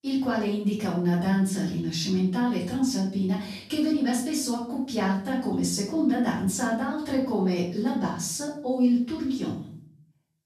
il quale indica una danza rinascimentale transalpina che veniva spesso accoppiata come seconda danza ad altre come la basse o il tourguillon.